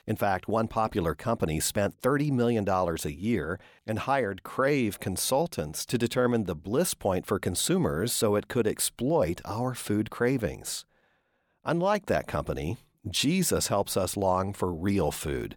In fact, one popular company spent $30 million a year and hired crave consultants to determine the bliss point for consumers so it could exploit our food cravings. Unlike that company, Jesus helps us long for real food,